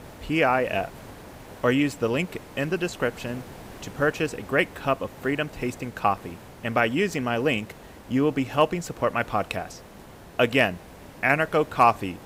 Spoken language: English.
PIF or use the link in the description to purchase a great cup of freedom tasting coffee. And by using my link, you will be helping support my podcast. Again, anarcho coffee.